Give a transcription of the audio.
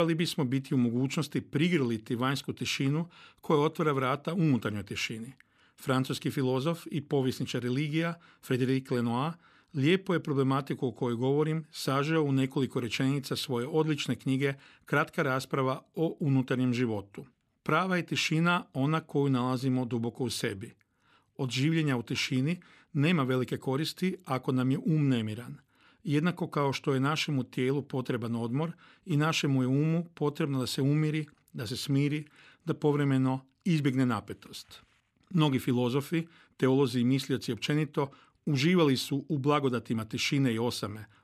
bismo biti u mogućnosti prigrliti vanjsku tišinu koja otvara vrata unutarnjoj tišini. Francuski filozof i povisničar religija Frédéric Lenoir lijepo je problematiku o kojoj govorim sažao u nekoliko rečenica svoje odlične knjige Kratka rasprava o unutarnjem životu. Prava je tišina ona koju nalazimo duboko u sebi. Od življenja u tišini nema velike koristi ako nam je um nemiran. Jednako kao što je našemu tijelu potreban odmor i našemu je umu potrebno da se umiri, da se smiri, da povremeno izbjegne napetost. Mnogi filozofi, teolozi i mislioci općenito Uživali su u blagodatima tišine i osame,